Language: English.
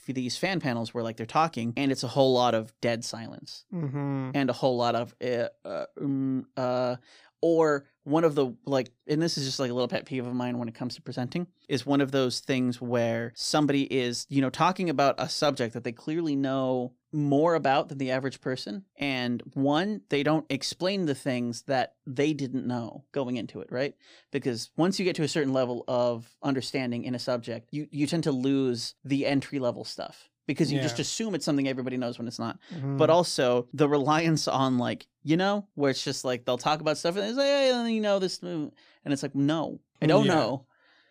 these fan panels where like they're talking and it's a whole lot of dead silence mm-hmm. and a whole lot of uh, uh, um, uh, or one of the like, and this is just like a little pet peeve of mine when it comes to presenting is one of those things where somebody is, you know, talking about a subject that they clearly know more about than the average person. And one, they don't explain the things that they didn't know going into it, right? Because once you get to a certain level of understanding in a subject, you, you tend to lose the entry level stuff. Because you yeah. just assume it's something everybody knows when it's not. Mm-hmm. But also the reliance on, like, you know, where it's just like they'll talk about stuff and they like, say, hey, you know, this. Move. And it's like, no, I don't yeah. know. Yeah.